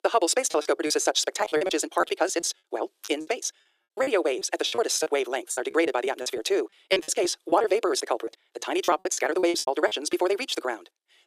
The Hubble Space Telescope produces such spectacular images in part because it's, well, in space. Radio waves at the shortest of wavelengths are degraded by the atmosphere, too. In this case, water vapor is the culprit. The tiny droplets scatter the waves in all directions before they reach the ground.